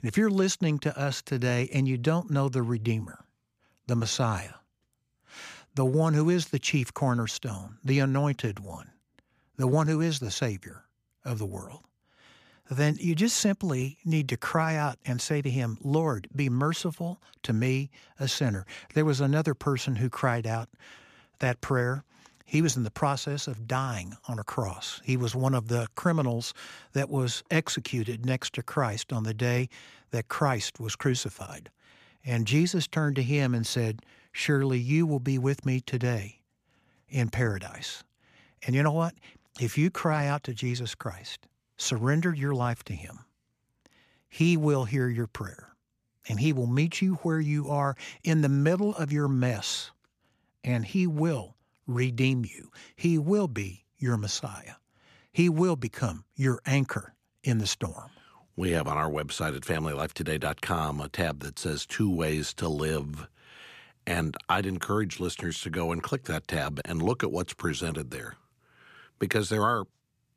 And if you're listening to us today and you don't know the Redeemer, the Messiah, the one who is the chief cornerstone, the anointed one, the one who is the Savior of the world, then you just simply need to cry out and say to him, Lord, be merciful to me, a sinner. There was another person who cried out that prayer. He was in the process of dying on a cross. He was one of the criminals that was executed next to Christ on the day that Christ was crucified. And Jesus turned to him and said, Surely you will be with me today in paradise. And you know what? If you cry out to Jesus Christ, surrender your life to him he will hear your prayer and he will meet you where you are in the middle of your mess and he will redeem you he will be your messiah he will become your anchor in the storm we have on our website at familylifetoday.com a tab that says two ways to live and i'd encourage listeners to go and click that tab and look at what's presented there because there are